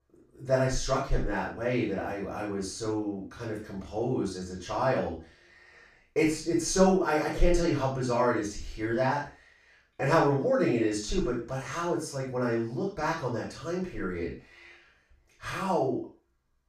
that I struck him that way, that i I was so kind of composed as a child. it's it's so I, I can't tell you how bizarre it is to hear that and how rewarding it is too, but but how it's like when I look back on that time period, how